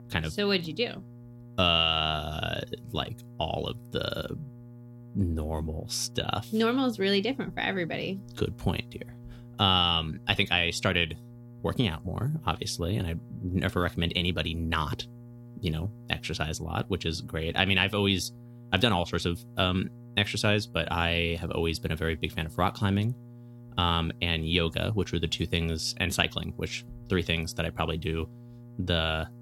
kind of. So, what did you do? Uh, like all of the normal stuff. Normal is really different for everybody. Good point dear. Um, I think I started working out more, obviously, and I never recommend anybody not, you know, exercise a lot, which is great. I mean, I've always. I've done all sorts of um, exercise, but I have always been a very big fan of rock climbing, um, and yoga, which were the two things, and cycling, which three things that I probably do the